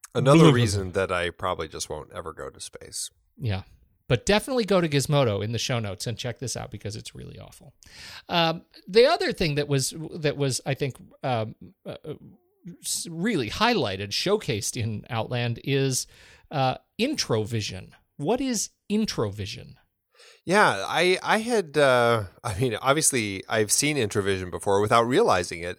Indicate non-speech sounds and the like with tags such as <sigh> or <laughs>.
Another <laughs> reason that I probably just won't ever go to space. Yeah, but definitely go to Gizmodo in the show notes and check this out because it's really awful. Um, the other thing that was that was I think. Um, uh, really highlighted showcased in Outland is uh Introvision. What is Introvision? Yeah, I I had uh I mean obviously I've seen Introvision before without realizing it